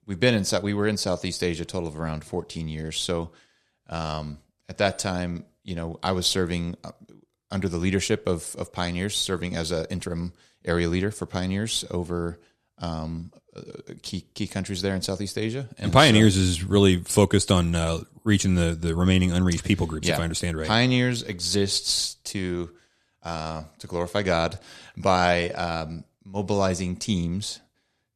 we have been in we were in Southeast Asia a total of around fourteen years, so. Um, at that time, you know, I was serving under the leadership of of Pioneers, serving as an interim area leader for Pioneers over um, key key countries there in Southeast Asia. And, and Pioneers so, is really focused on uh, reaching the, the remaining unreached people groups. Yeah, if I understand right, Pioneers exists to uh, to glorify God by um, mobilizing teams